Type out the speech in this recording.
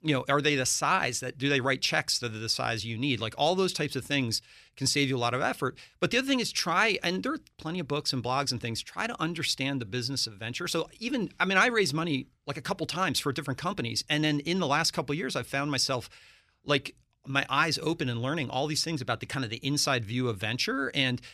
um, you know, are they the size that do they write checks that are the size you need? Like all those types of things can save you a lot of effort. But the other thing is try, and there are plenty of books and blogs and things, try to understand the business of venture. So even, I mean, I raised money like a couple times for different companies. And then in the last couple of years, I've found myself. Like my eyes open and learning all these things about the kind of the inside view of venture, and